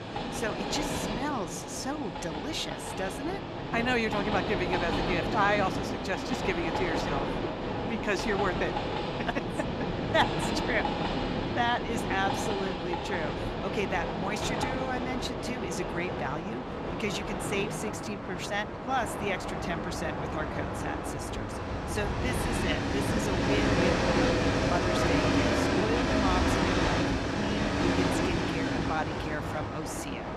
So it just smells so delicious, doesn't it? I know you're talking about giving it as a gift. I also suggest just giving it to yourself because you're worth it. That's, that's true that is absolutely true. Okay, that moisture duo I mentioned too is a great value because you can save 16% plus the extra 10% with our code sat sisters. So this is it. This is a win-win-win Mother's Day gift. Spoil the moms in your life with clean vegan skincare and body care from Osea.